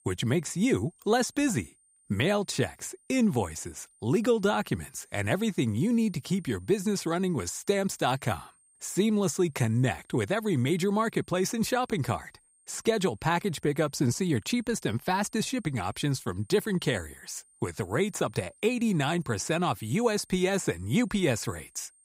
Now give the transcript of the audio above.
which makes you less busy. Mail checks, invoices, legal documents, and everything you need to keep your business running with stamps.com seamlessly connect with every major marketplace and shopping cart. Schedule package pickups and see your cheapest and fastest shipping options from different carriers with rates up to 89% off USPS and UPS rates.